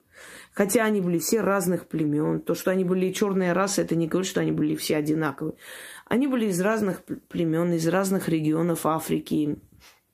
Хотя они были все разных племен. То, что они были черные расы, это не говорит, что они были все одинаковые. Они были из разных племен, из разных регионов Африки.